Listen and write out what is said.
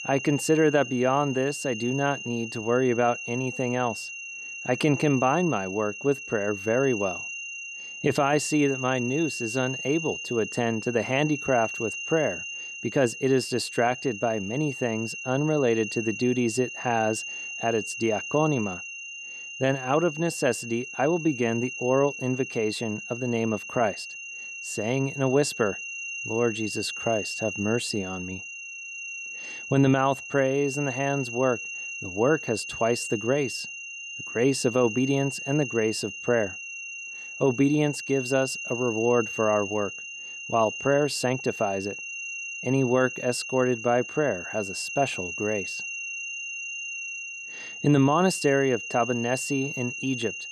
I consider that beyond this I do not need to worry about anything else. I can combine my work with prayer very well. If I see that my noose is unable to attend to the handicraft with prayer, because it is distracted by many things unrelated to the duties it has at its diaconima, then out of necessity I will begin the oral invocation of the name of Christ, saying in a whisper, Lord Jesus Christ, have mercy on me. When the mouth prays and the hands work, the work has twice the grace the grace of obedience and the grace of prayer. Obedience gives us a reward for our work, while prayer sanctifies it. Any work escorted by prayer has a special grace. In the monastery of Tabanesi in Egypt,